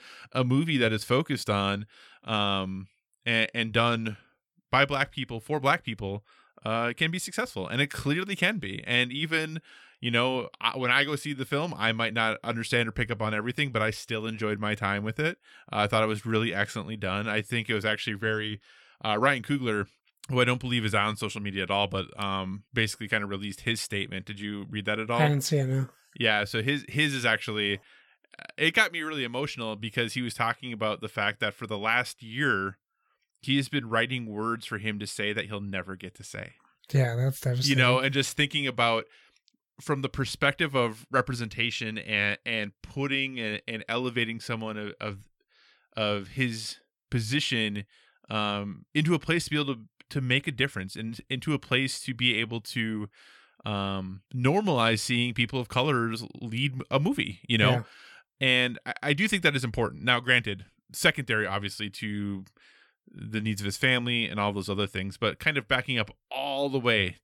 a movie that is focused on um, and, and done by Black people for Black people uh, can be successful, and it clearly can be. And even you know, when I go see the film, I might not understand or pick up on everything, but I still enjoyed my time with it. Uh, I thought it was really excellently done. I think it was actually very uh, Ryan Coogler. Who I don't believe is on social media at all, but um, basically kind of released his statement. Did you read that at all? I didn't see it. No. Yeah. So his his is actually it got me really emotional because he was talking about the fact that for the last year he has been writing words for him to say that he'll never get to say. Yeah, that's devastating. you know, and just thinking about from the perspective of representation and and putting and, and elevating someone of, of of his position um into a place to be able to. To make a difference and into a place to be able to um, normalize seeing people of colors lead a movie, you know, yeah. and I do think that is important. Now, granted, secondary, obviously, to the needs of his family and all those other things, but kind of backing up all the way